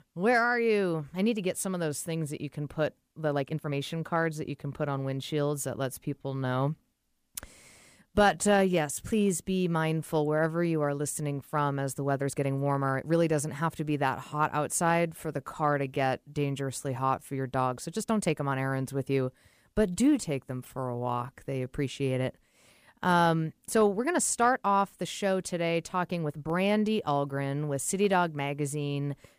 Where are you? I need to get some of those things that you can put the like information cards that you can put on windshields that lets people know. But uh, yes, please be mindful wherever you are listening from as the weather's getting warmer. It really doesn't have to be that hot outside for the car to get dangerously hot for your dog. So just don't take them on errands with you, but do take them for a walk. They appreciate it. Um, so we're going to start off the show today talking with Brandy Algren with City Dog Magazine.